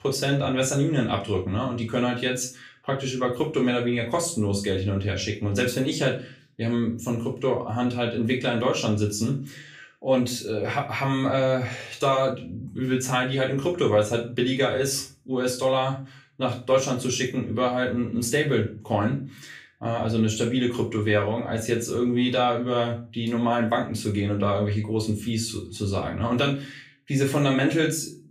an Western Union abdrücken. Ne? Und die können halt jetzt praktisch über Krypto mehr oder weniger kostenlos Geld hin und her schicken. Und selbst wenn ich halt, wir haben von Kryptohand halt Entwickler in Deutschland sitzen und äh, haben äh, da, wir bezahlen die halt in Krypto, weil es halt billiger ist, US-Dollar nach Deutschland zu schicken über halt einen Stablecoin, äh, also eine stabile Kryptowährung, als jetzt irgendwie da über die normalen Banken zu gehen und da irgendwelche großen Fees zu, zu sagen. Ne? Und dann. Diese Fundamentals